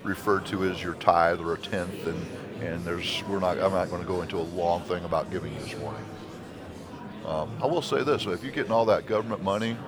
referred to as your tithe or a tenth and and there's we're not i'm not going to go into a long thing about giving this morning um, i will say this if you're getting all that government money